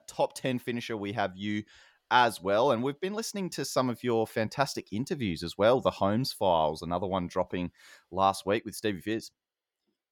top 10 finisher, we have you. As well, and we've been listening to some of your fantastic interviews as well. The homes Files, another one dropping last week with Stevie Fizz.